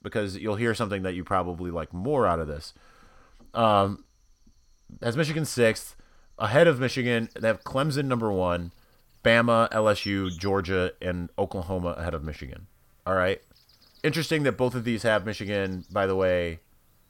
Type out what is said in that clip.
Because you'll hear something that you probably like more out of this. Um, has Michigan sixth ahead of Michigan? They have Clemson number one. Bama, LSU, Georgia, and Oklahoma ahead of Michigan. All right. Interesting that both of these have Michigan. By the way,